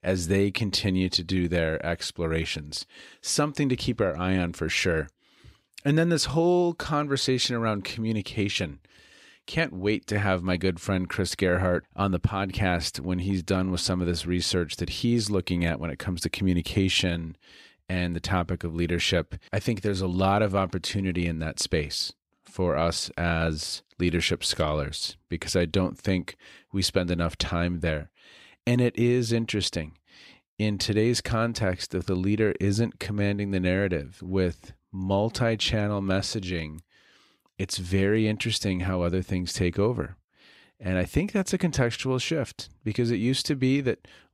as they continue to do their explorations. Something to keep our eye on for sure. And then this whole conversation around communication can't wait to have my good friend chris gerhart on the podcast when he's done with some of this research that he's looking at when it comes to communication and the topic of leadership i think there's a lot of opportunity in that space for us as leadership scholars because i don't think we spend enough time there and it is interesting in today's context if the leader isn't commanding the narrative with multi-channel messaging it's very interesting how other things take over. And I think that's a contextual shift because it used to be that